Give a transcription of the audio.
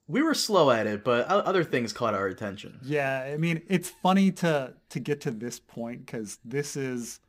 we were slow at it but other things caught our attention yeah i mean it's funny to to get to this point because this is